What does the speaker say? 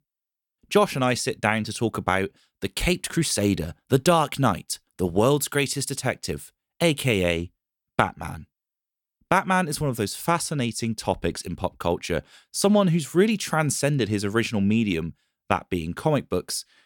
Josh and I sit down to talk about the Caped Crusader, the Dark Knight, the world's greatest detective, aka Batman. Batman is one of those fascinating topics in pop culture, someone who's really transcended his original medium. That being comic books,